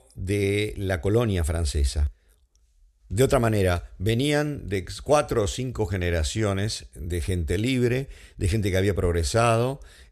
de la colonia francesa. De otra manera, venían de cuatro o cinco generaciones de gente libre, de gente que había progresado.